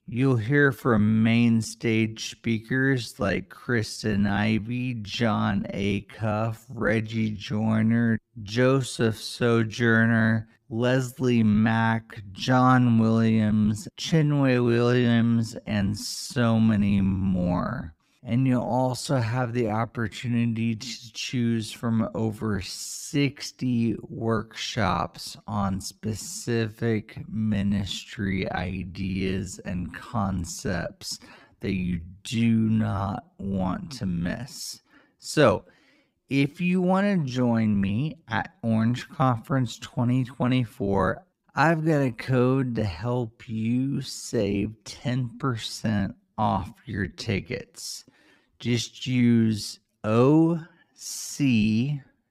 You'll hear from main stage speakers like Kristen Ivy, John A. Cuff, Reggie Joyner, Joseph Sojourner, Leslie Mack, John Williams, Chinwe Williams, and so many more. And you'll also have the opportunity to choose from over 60 workshops on specific ministry ideas and concepts that you do not want to miss. So, if you want to join me at Orange Conference 2024, I've got a code to help you save 10% off your tickets. Just use